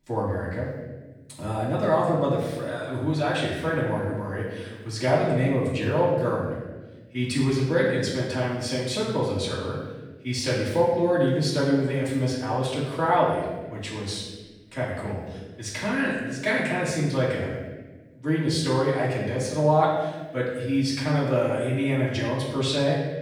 for America, uh, another author by the fr- uh, who was actually a friend of Margaret Murray was a guy by the name of Gerald Gardner. He too was a Brit and spent time in the same circles as her. He studied folklore and even studied with the infamous Aleister Crowley, which was kind of cool. This kind, this guy kind of seems like a. Reading his story, I condense it a lot, but he's kind of a Indiana Jones per se.